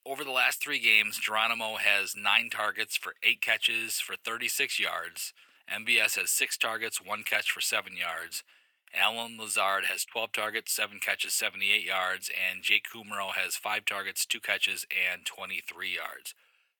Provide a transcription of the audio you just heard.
Over the last three games, Geronimo has nine targets for eight catches for 36 yards. MVS has six targets, one catch for seven yards. Alan Lazard has 12 targets, seven catches, 78 yards. And Jake Kumaro has five targets, two catches, and 23 yards.